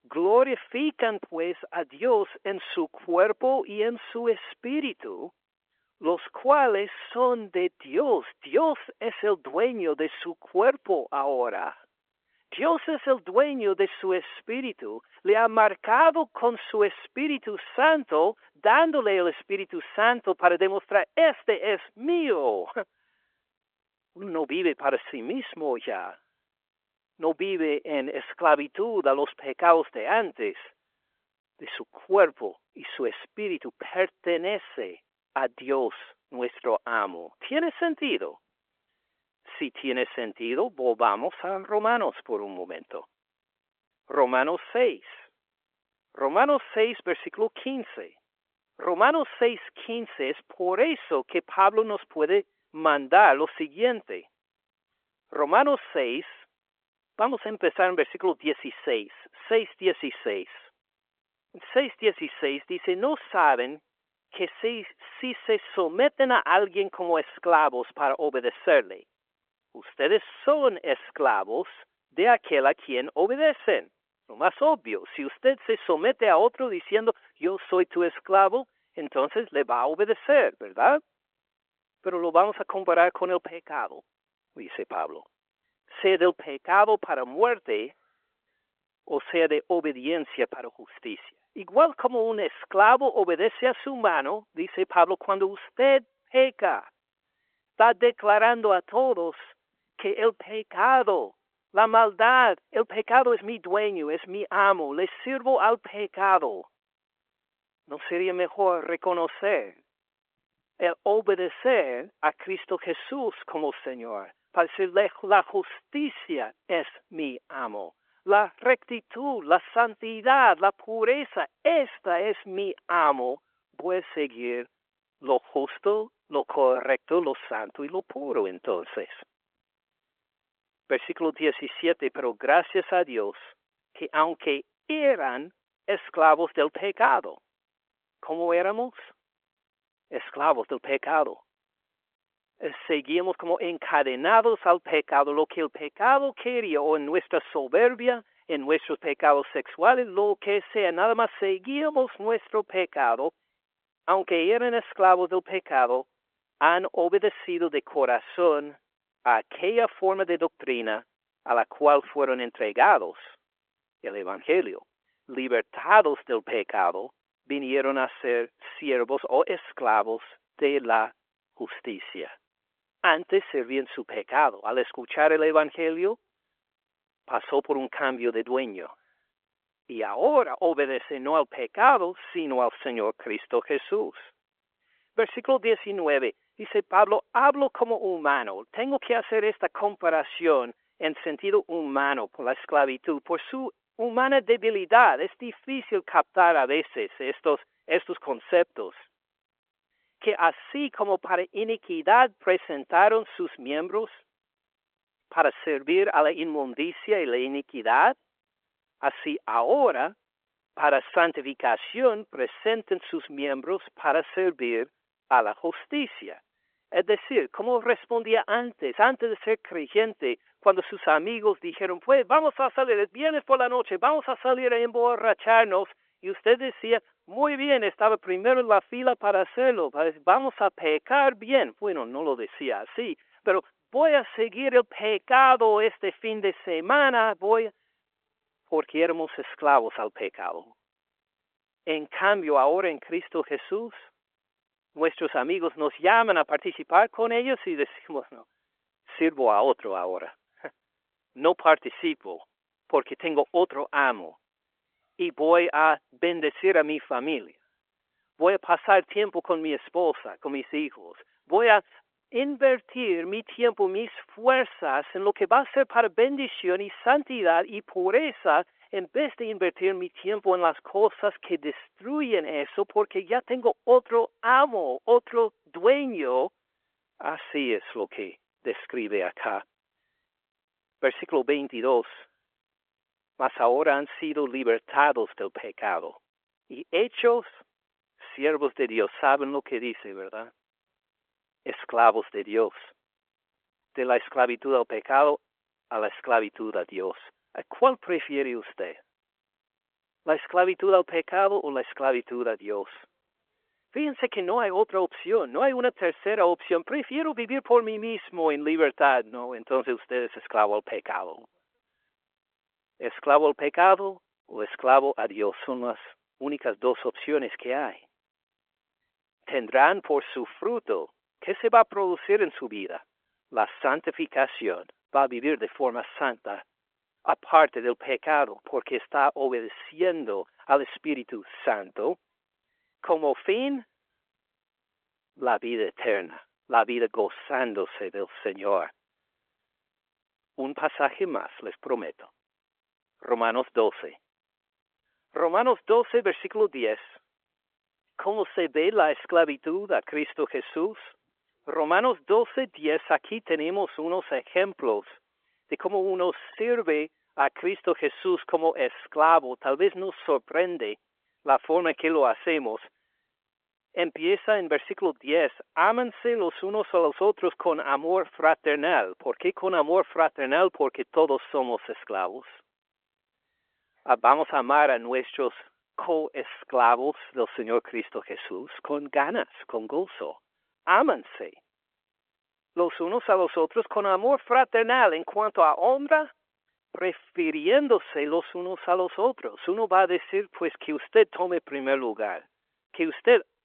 Glorifican pues a Dios en su cuerpo y en su espíritu. Los cuales son de Dios. Dios es el dueño de su cuerpo ahora. Dios es el dueño de su espíritu. Le ha marcado con su Espíritu Santo, dándole el Espíritu Santo para demostrar este es mío. No vive para sí mismo ya. No vive en esclavitud a los pecados de antes. De su cuerpo y su espíritu pertenece. A Dios, nuestro amo. ¿Tiene sentido? Si tiene sentido, volvamos a Romanos por un momento. Romanos 6. Romanos 6, versículo 15. Romanos 6, 15 es por eso que Pablo nos puede mandar lo siguiente. Romanos 6. Vamos a empezar en versículo 16. 6, 16. 6, 16 dice, no saben que si, si se someten a alguien como esclavos para obedecerle, ustedes son esclavos de aquel a quien obedecen. Lo más obvio, si usted se somete a otro diciendo yo soy tu esclavo, entonces le va a obedecer, ¿verdad? Pero lo vamos a comparar con el pecado, dice Pablo. Sea del pecado para muerte o sea de obediencia para justicia. Igual como un esclavo obedece a su mano, dice Pablo, cuando usted peca, está declarando a todos que el pecado, la maldad, el pecado es mi dueño, es mi amo, le sirvo al pecado. ¿No sería mejor reconocer el obedecer a Cristo Jesús como Señor? Para serle la justicia es mi amo. La rectitud, la santidad, la pureza, esta es mi amo, pues seguir lo justo, lo correcto, lo santo y lo puro entonces. Versículo 17 Pero gracias a Dios, que aunque eran esclavos del pecado, ¿cómo éramos? Esclavos del pecado seguíamos como encadenados al pecado, lo que el pecado quería, o en nuestra soberbia, en nuestros pecados sexuales, lo que sea, nada más seguíamos nuestro pecado, aunque eran esclavos del pecado, han obedecido de corazón a aquella forma de doctrina a la cual fueron entregados el Evangelio, libertados del pecado, vinieron a ser siervos o esclavos de la justicia antes servía en su pecado al escuchar el evangelio pasó por un cambio de dueño y ahora obedece no al pecado sino al Señor Cristo Jesús versículo 19 dice Pablo hablo como humano tengo que hacer esta comparación en sentido humano por la esclavitud por su humana debilidad es difícil captar a veces estos estos conceptos que así como para iniquidad presentaron sus miembros para servir a la inmundicia y la iniquidad, así ahora, para santificación, presenten sus miembros para servir a la justicia. Es decir, como respondía antes, antes de ser creyente, cuando sus amigos dijeron, pues, vamos a salir, es viernes por la noche, vamos a salir a emborracharnos, y usted decía, muy bien, estaba primero en la fila para hacerlo. Vamos a pecar bien. Bueno, no lo decía así, pero voy a seguir el pecado este fin de semana, voy porque éramos esclavos al pecado. En cambio, ahora en Cristo Jesús, nuestros amigos nos llaman a participar con ellos y decimos no. Sirvo a otro ahora. No participo porque tengo otro amo. Y voy a bendecir a mi familia. Voy a pasar tiempo con mi esposa, con mis hijos. Voy a invertir mi tiempo, mis fuerzas en lo que va a ser para bendición y santidad y pureza, en vez de invertir mi tiempo en las cosas que destruyen eso, porque ya tengo otro amo, otro dueño. Así es lo que describe acá. Versículo 22. Mas ahora han sido libertados del pecado. Y hechos, siervos de Dios, saben lo que dice, ¿verdad? Esclavos de Dios. De la esclavitud al pecado a la esclavitud a Dios. ¿A cuál prefiere usted? ¿La esclavitud al pecado o la esclavitud a Dios? Fíjense que no hay otra opción, no hay una tercera opción. Prefiero vivir por mí mismo en libertad, ¿no? Entonces usted es esclavo al pecado. Esclavo al pecado o esclavo a Dios son las únicas dos opciones que hay. Tendrán por su fruto que se va a producir en su vida la santificación, va a vivir de forma santa aparte del pecado porque está obedeciendo al Espíritu Santo. Como fin, la vida eterna, la vida gozándose del Señor. Un pasaje más les prometo. Romanos 12. Romanos 12, versículo 10. ¿Cómo se ve la esclavitud a Cristo Jesús? Romanos 12, 10. Aquí tenemos unos ejemplos de cómo uno sirve a Cristo Jesús como esclavo. Tal vez nos sorprende la forma que lo hacemos. Empieza en versículo 10. Ámanse los unos a los otros con amor fraternal. ¿Por qué con amor fraternal? Porque todos somos esclavos. Vamos a amar a nuestros coesclavos del Señor Cristo Jesús con ganas, con gozo. Amanse los unos a los otros con amor fraternal en cuanto a honra, prefiriéndose los unos a los otros. Uno va a decir, pues, que usted tome primer lugar, que usted